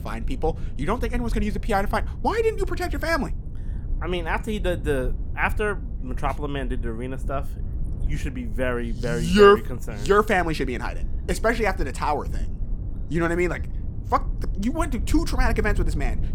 find people. You don't think anyone's going to use a PI to find? Why didn't you protect your family? I mean, after he did the, the after Metropolis Man did the arena stuff you should be very very your, very concerned. your family should be in hiding, especially after the tower thing. you know what I mean like fuck the, you went to two traumatic events with this man.